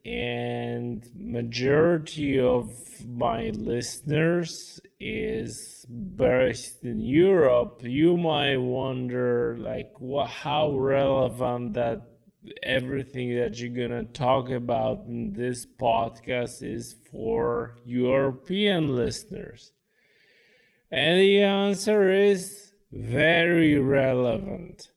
and majority of my listeners is based in Europe, you might wonder like well, how relevant that everything that you're going to talk about in this podcast is for European listeners. And the answer is very relevant.